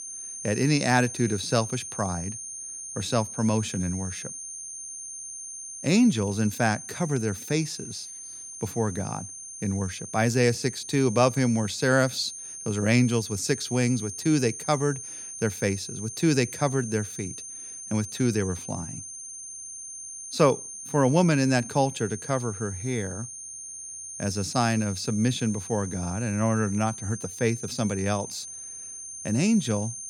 at any attitude of selfish pride or self promotion in worship. Angels, in fact, cover their faces before God in worship isaiah 6 2 above him were seraphs those are angels with six wings with two they covered their faces with two they covered their feet and with two they were flying so for a woman in that culture to cover her hair as a sign of submission before god and in order not to hurt the faith of somebody else an angel